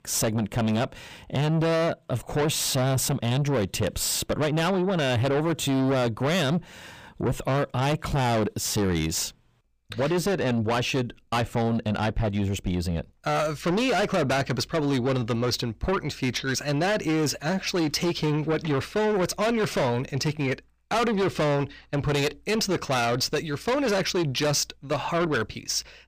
segment coming up. And, uh, of course, uh, some Android tips. But right now, we want to head over to uh, Graham with our iCloud series. What is it, and why should iPhone and iPad users be using it? Uh, for me, iCloud Backup is probably one of the most important features, and that is actually taking what your phone, what's on your phone, and taking it out of your phone and putting it into the cloud. So that your phone is actually just the hardware piece.